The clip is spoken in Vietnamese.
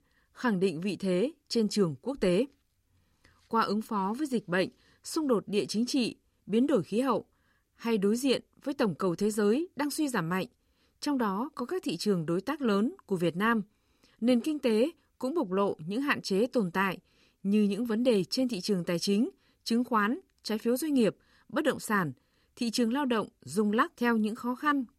khẳng định vị thế trên trường quốc tế. Qua ứng phó với dịch bệnh, xung đột địa chính trị, biến đổi khí hậu hay đối diện với tổng cầu thế giới đang suy giảm mạnh, trong đó có các thị trường đối tác lớn của Việt Nam, nền kinh tế cũng bộc lộ những hạn chế tồn tại như những vấn đề trên thị trường tài chính, chứng khoán, trái phiếu doanh nghiệp, bất động sản, thị trường lao động rung lắc theo những khó khăn